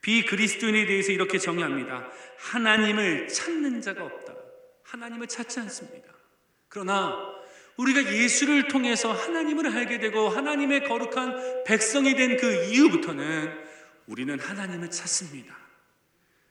비그리스도인에 대해서 이렇게 정의합니다. 하나님을 찾는 자가 없다. 하나님을 찾지 않습니다. 그러나 우리가 예수를 통해서 하나님을 알게 되고 하나님의 거룩한 백성이 된그 이후부터는 우리는 하나님을 찾습니다.